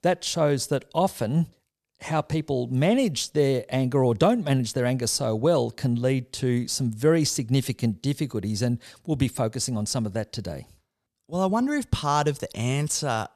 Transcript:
that shows that often how people manage their anger or don't manage their anger so well can lead to some very significant difficulties and we'll be focusing on some of that today. Well I wonder if part of the answer